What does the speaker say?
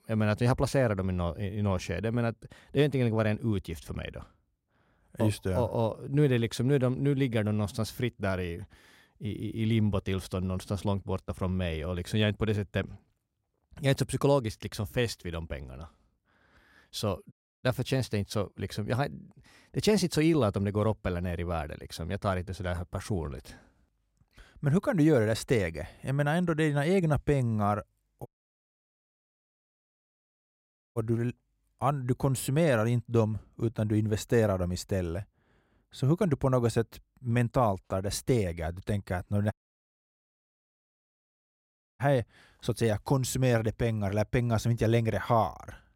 jag menar, att jag har placerat dem i, no, i, i någon skede, men att... Det har inte egentligen varit en utgift för mig då. Och nu ligger de någonstans fritt där i... I, i limbo-tillstånd någonstans långt borta från mig. Och liksom, jag, är inte på det sättet, jag är inte så psykologiskt liksom fäst vid de pengarna. Så Därför känns det inte så, liksom, jag har, det känns inte så illa att om det går upp eller ner i värde. Liksom. Jag tar det inte så där här personligt. Men hur kan du göra det där steget? Jag menar det är dina egna pengar och du, vill, du konsumerar inte dem, utan du investerar dem istället. Så hur kan du på något sätt mentalt där det stegar. Att du tänker att nu, det här är så att säga konsumerade pengar eller pengar som inte jag längre har.